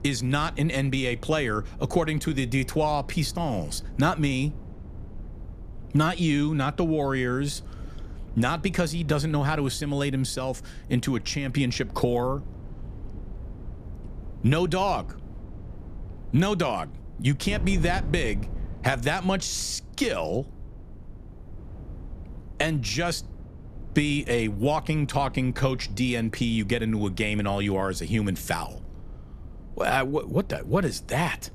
is not an NBA player according to the Detroit Pistons. Not me, not you, not the Warriors. Not because he doesn't know how to assimilate himself into a championship core. No dog. No dog. You can't be that big, have that much skill, and just be a walking, talking coach. DNP. You get into a game, and all you are is a human foul. What? What, the, what is that?